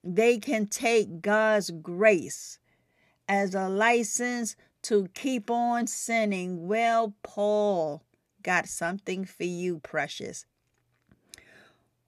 they can take God's grace as a license to keep on sinning. Well, Paul got something for you, precious.